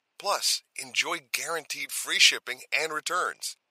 Plus, enjoy guaranteed free shipping and returns.